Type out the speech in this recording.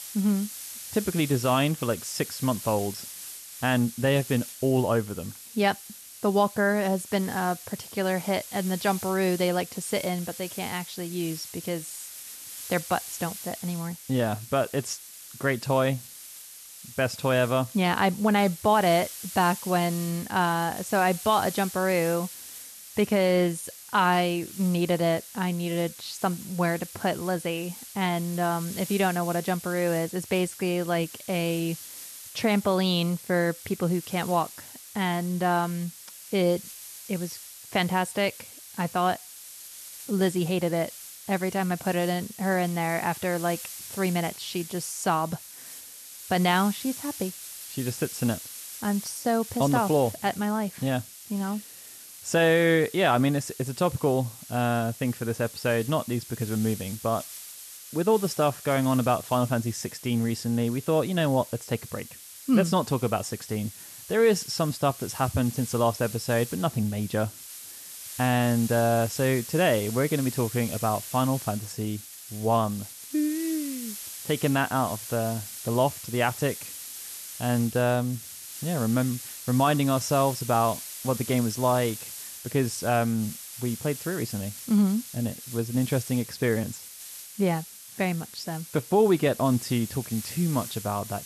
mm-hmm. typically designed for like six month olds and they have been all over them yep the walker has been a particular hit and the jumparoo they like to sit in but they can't actually use because their butts don't fit anymore yeah but it's great toy best toy ever yeah i when i bought it back when uh, so i bought a jumparoo because i needed it i needed it somewhere to put lizzie and um if you don't know what a jumparoo is it's basically like a trampoline for people who can't walk and um it it was fantastic i thought lizzie hated it every time i put it in her in there after like three minutes she'd just sob but now she's happy she just sits in it i'm so pissed off floor. at my life yeah you know so yeah i mean it's it's a topical uh thing for this episode not least because we're moving but with all the stuff going on about Final Fantasy 16 recently, we thought, you know what, let's take a break. Mm. Let's not talk about 16. There is some stuff that's happened since the last episode, but nothing major. And uh, so today we're going to be talking about Final Fantasy 1. Ooh. Taking that out of the, the loft, the attic, and um, yeah, remem- reminding ourselves about what the game was like because um, we played through it recently mm-hmm. and it was an interesting experience. Yeah. Very much so. Before we get on to talking too much about that